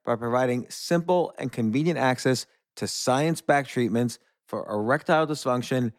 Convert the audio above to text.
by providing simple and convenient access to science backed treatments for erectile dysfunction,